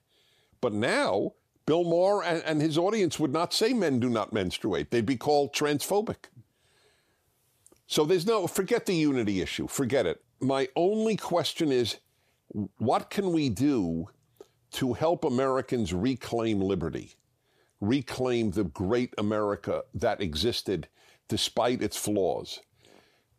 But now Bill Maher and, and his audience would not say men do not menstruate. They'd be called transphobic. So there's no, forget the unity issue. Forget it. My only question is what can we do? To help Americans reclaim liberty, reclaim the great America that existed despite its flaws.